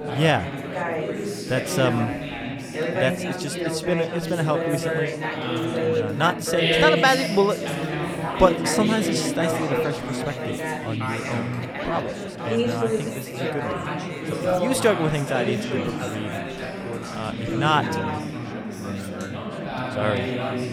yeah, that's um, that's it's just it's been a, it's been a help recently, and uh, not to say it's not a magic bullet. But sometimes it's just nice to get a fresh perspective on your own problems, and uh, I think this is a good one. So if you struggle with anxiety, it's a good book to read. Uh, if not, sorry.